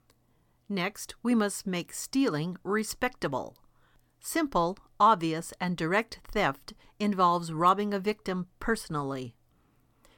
Next, we must make stealing respectable. Simple, obvious, and direct theft involves robbing a victim personally.